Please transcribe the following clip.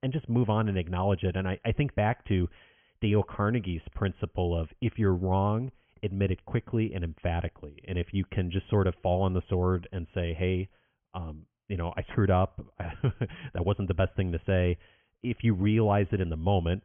and just move on and acknowledge it and I, I think back to dale carnegie's principle of if you're wrong admit it quickly and emphatically and if you can just sort of fall on the sword and say hey um, you know, I screwed up. that wasn't the best thing to say. If you realize it in the moment,